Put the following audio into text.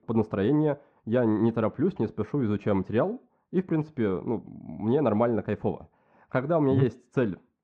под настроение, я не тороплюсь, не спешу, изучаю материал, и, в принципе, ну, мне нормально, кайфово. Когда у меня mm-hmm. есть цель